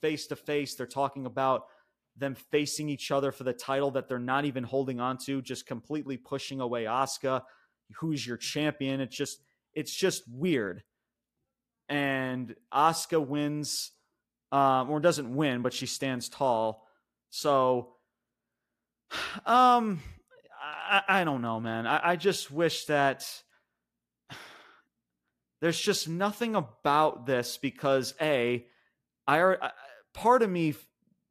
to face they're talking about them facing each other for the title that they're not even holding on to just completely pushing away Asuka who's your champion it's just it's just weird and Asuka wins um, or doesn't win but she stands tall so um I, I don't know, man. I, I just wish that there's just nothing about this because a, I, I part of me